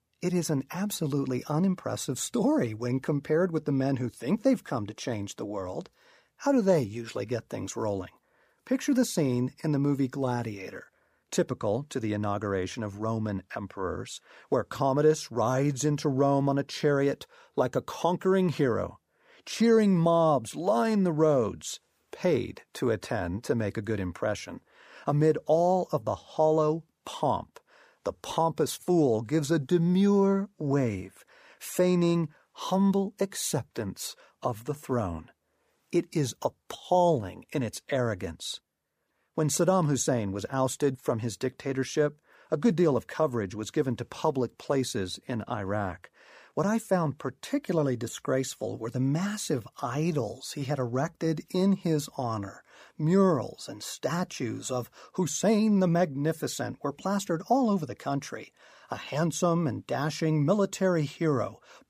It is an absolutely unimpressive story when compared with the men who think they've come to change the world. How do they usually get things rolling? Picture the scene in the movie Gladiator, typical to the inauguration of Roman emperors, where Commodus rides into Rome on a chariot like a conquering hero. Cheering mobs line the roads. Paid to attend to make a good impression. Amid all of the hollow pomp, the pompous fool gives a demure wave, feigning humble acceptance of the throne. It is appalling in its arrogance. When Saddam Hussein was ousted from his dictatorship, a good deal of coverage was given to public places in Iraq. What I found particularly disgraceful were the massive idols he had erected in his honor. Murals and statues of Hussein the Magnificent were plastered all over the country. A handsome and dashing military hero,